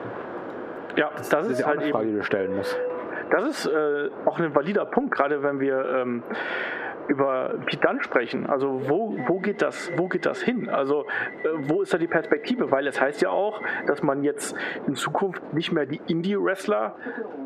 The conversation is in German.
Ja, das, das ist eine halt Frage, die du stellen muss. Das ist äh, auch ein valider Punkt, gerade wenn wir ähm, über pidan sprechen. Also wo wo geht das? Wo geht das hin? Also äh, wo ist da die Perspektive? Weil es das heißt ja auch, dass man jetzt in Zukunft nicht mehr die Indie Wrestler